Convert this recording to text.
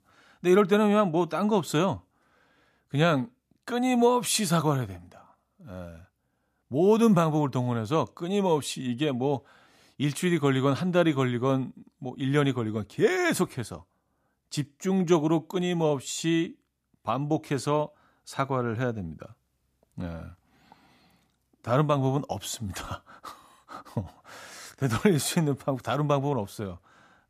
근데 이럴 때는 그냥 뭐딴거 없어요. 그냥, 끊임없이 사과를 해야 됩니다. 예. 모든 방법을 동원해서 끊임없이 이게 뭐 일주일이 걸리건 한 달이 걸리건 뭐 1년이 걸리건 계속해서 집중적으로 끊임없이 반복해서 사과를 해야 됩니다. 예. 다른 방법은 없습니다. 되돌릴 수 있는 방법, 다른 방법은 없어요.